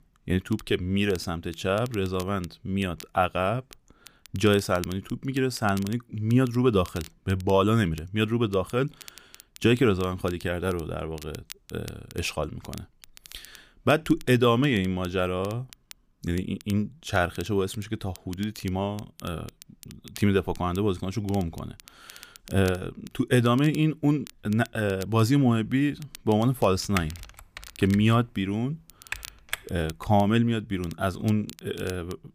یعنی توپ که میره سمت چپ رضاوند میاد عقب جای سلمانی توپ میگیره سلمانی میاد رو به داخل به بالا نمیره میاد رو به داخل جایی که رضاوند خالی کرده رو در واقع اشغال میکنه بعد تو ادامه این ماجرا یعنی این چرخشه باعث میشه که تا حدود تیما تیم دفاع کننده بازیکنشو گم کنه تو ادامه این اون بازی محبی به با عنوان فالس ناین که میاد بیرون کامل میاد بیرون از اون